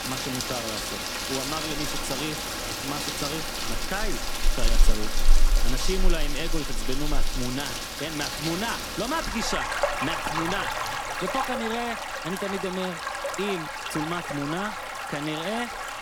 מה שמותר לעשות. הוא אמר למי שצריך את מה שצריך, מתי שהיה צריך. אנשים אולי עם אגו התעצבנו מהתמונה, כן? מהתמונה, לא מהפגישה, מהתמונה. ופה כנראה, אני תמיד אומר, אם צולמה תמונה, כנראה